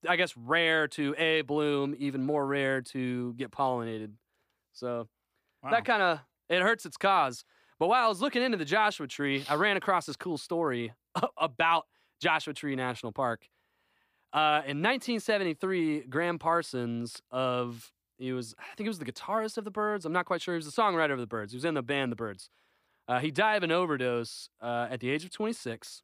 I guess rare to a bloom, even more rare to get pollinated. So wow. that kind of it hurts its cause. But while I was looking into the Joshua Tree, I ran across this cool story about Joshua Tree National Park. Uh, in 1973, Graham Parsons of he was I think he was the guitarist of the birds. I'm not quite sure he was the songwriter of the birds. He was in the band the Birds. Uh, he died of an overdose uh, at the age of 26.